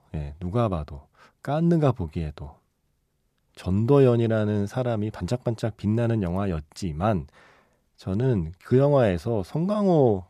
예, 누가 봐도 깐느가 보기에도 전도연이라는 사람이 반짝반짝 빛나는 영화였지만. 저는 그 영화에서 송강호